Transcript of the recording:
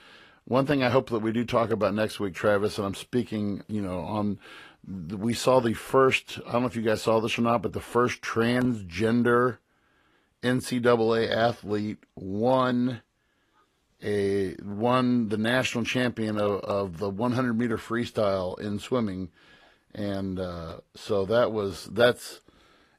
one thing i hope that we do talk about next week travis and i'm speaking you know on um, we saw the first i don't know if you guys saw this or not but the first transgender ncaa athlete won a won the national champion of, of the 100 meter freestyle in swimming and uh so that was that's